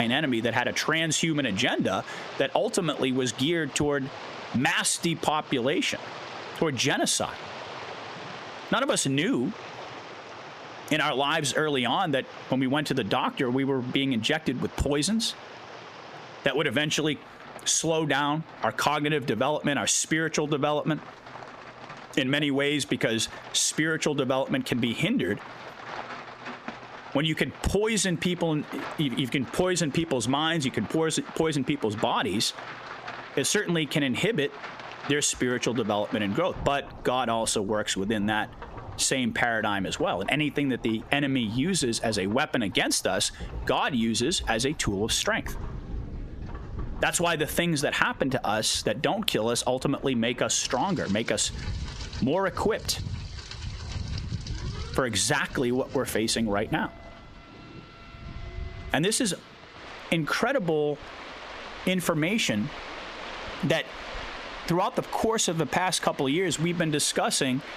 an enemy that had a transhuman agenda that ultimately was geared toward mass depopulation, toward genocide. None of us knew in our lives early on that when we went to the doctor, we were being injected with poisons that would eventually slow down our cognitive development, our spiritual development, in many ways, because spiritual development can be hindered. When you can poison people you can poison people's minds, you can poison people's bodies, it certainly can inhibit their spiritual development and growth. But God also works within that same paradigm as well. And anything that the enemy uses as a weapon against us, God uses as a tool of strength. That's why the things that happen to us that don't kill us ultimately make us stronger, make us more equipped for exactly what we're facing right now. And this is incredible information that throughout the course of the past couple of years, we've been discussing